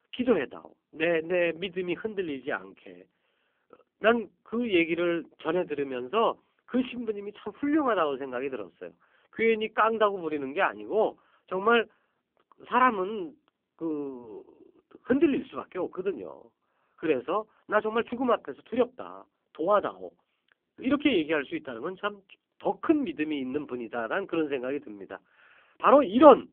기도해다. 내, 내 믿음이 흔들리지 않게. 난그 얘기를 전해 들으면서 그 신부님이 참 훌륭하다고 생각이 들었어요. 괜히 깡다고 부리는 게 아니고, 정말 사람은 그 흔들릴 수밖에 없거든요. 그래서 나 정말 죽음 앞에서 두렵다, 도와다오. 이렇게 얘기할 수 있다는 건참더큰 믿음이 있는 분이다라는 그런 생각이 듭니다. 바로 이런